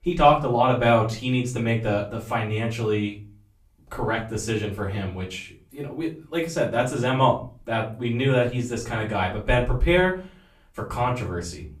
he talked a lot about he needs to make the the financially correct decision for him. Which you know, we, like I said, that's his M O. That we knew that he's this kind of guy. But Ben, prepare for controversy.